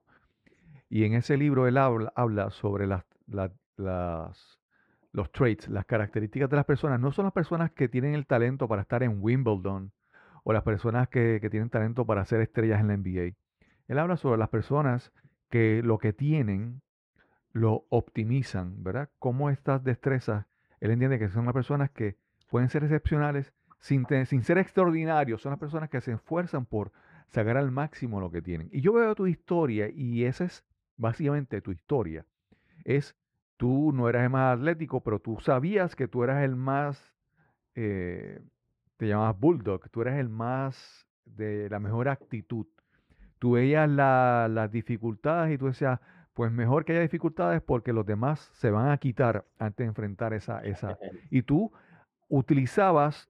Y en ese libro él habla, habla sobre las, la, las, los traits, las características de las personas. No son las personas que tienen el talento para estar en Wimbledon o las personas que, que tienen talento para ser estrellas en la NBA. Él habla sobre las personas que lo que tienen lo optimizan, ¿verdad? Cómo estas destrezas él entiende que son las personas que pueden ser excepcionales sin, te, sin ser extraordinarios. Son las personas que se esfuerzan por sacar al máximo lo que tienen. Y yo veo tu historia y esa es básicamente tu historia. Es, tú no eras el más atlético, pero tú sabías que tú eras el más, eh, te llamabas bulldog, tú eras el más de la mejor actitud. Tú veías la, las dificultades y tú decías pues mejor que haya dificultades porque los demás se van a quitar antes de enfrentar esa, esa... Y tú utilizabas